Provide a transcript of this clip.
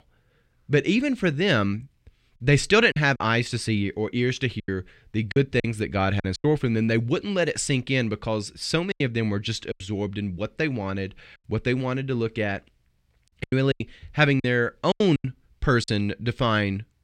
But even for them, they still didn't have eyes to see or ears to hear the good things that God had in store for them. And they wouldn't let it sink in because so many of them were just absorbed in what they wanted, what they wanted to look at, and really having their own person define